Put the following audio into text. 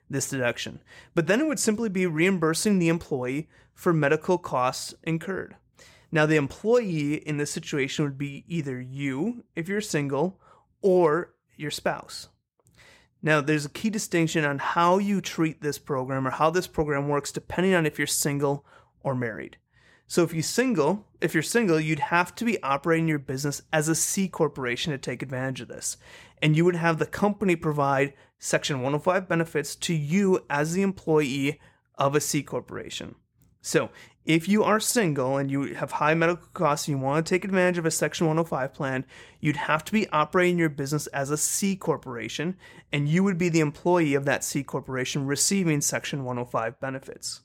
this deduction. But then it would simply be reimbursing the employee for medical costs incurred. Now, the employee in this situation would be either you if you're single, or your spouse. Now, there's a key distinction on how you treat this program or how this program works depending on if you're single or married. So if you single, if you're single, you'd have to be operating your business as a C corporation to take advantage of this. And you would have the company provide Section 105 benefits to you as the employee of a C corporation. So if you are single and you have high medical costs and you want to take advantage of a Section 105 plan, you'd have to be operating your business as a C corporation and you would be the employee of that C corporation receiving Section 105 benefits.